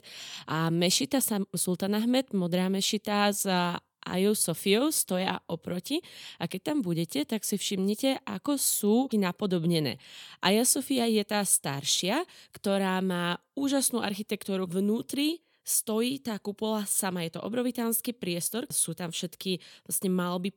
a mešita sa, Sultanahmed, modrá mešita za Aya Sofiou stoja oproti a keď tam budete, tak si všimnite, ako sú napodobnené. Aya Sofia je tá staršia, ktorá má úžasnú architektúru vnútri stojí tá kupola sama. Je to obrovitánsky priestor, sú tam všetky vlastne malby